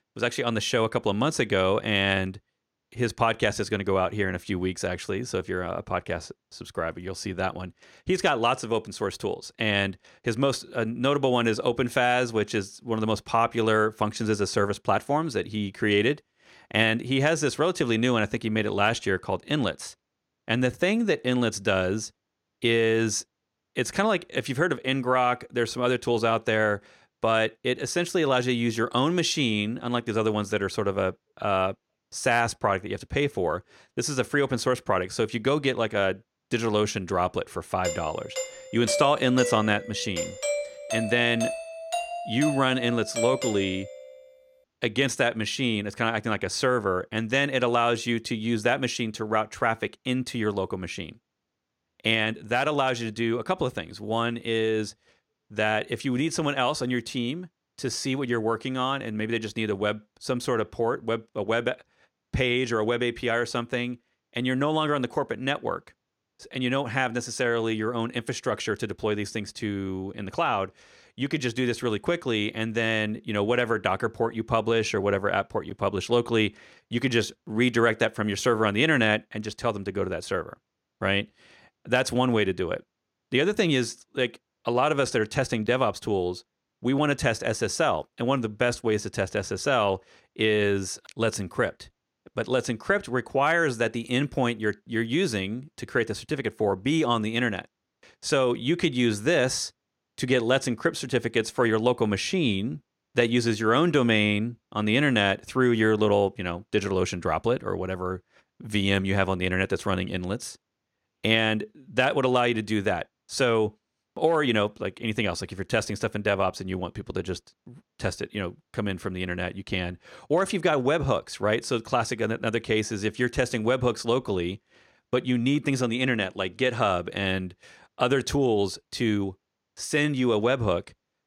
was actually on the show a couple of months ago and his podcast is going to go out here in a few weeks, actually. So if you're a podcast subscriber, you'll see that one. He's got lots of open source tools. And his most notable one is OpenFaz, which is one of the most popular functions as a service platforms that he created. And he has this relatively new one, I think he made it last year, called Inlets. And the thing that Inlets does is, it's kind of like if you've heard of ngrok, there's some other tools out there, but it essentially allows you to use your own machine, unlike these other ones that are sort of a... Uh, SaaS product that you have to pay for. This is a free open source product. So if you go get like a DigitalOcean droplet for five dollars, you install Inlets on that machine, and then you run Inlets locally against that machine. It's kind of acting like a server, and then it allows you to use that machine to route traffic into your local machine, and that allows you to do a couple of things. One is that if you need someone else on your team to see what you're working on, and maybe they just need a web, some sort of port, web a web. Page or a web API or something, and you're no longer on the corporate network, and you don't have necessarily your own infrastructure to deploy these things to in the cloud, you could just do this really quickly. And then, you know, whatever Docker port you publish or whatever app port you publish locally, you could just redirect that from your server on the internet and just tell them to go to that server, right? That's one way to do it. The other thing is like a lot of us that are testing DevOps tools, we want to test SSL. And one of the best ways to test SSL is Let's Encrypt. But Let's Encrypt requires that the endpoint you're you're using to create the certificate for be on the internet. So you could use this to get Let's Encrypt certificates for your local machine that uses your own domain on the internet through your little, you know, DigitalOcean droplet or whatever VM you have on the internet that's running inlets. And that would allow you to do that. So or, you know, like anything else, like if you're testing stuff in DevOps and you want people to just test it, you know, come in from the internet, you can. Or if you've got webhooks, right? So, classic another case is if you're testing webhooks locally, but you need things on the internet like GitHub and other tools to send you a webhook,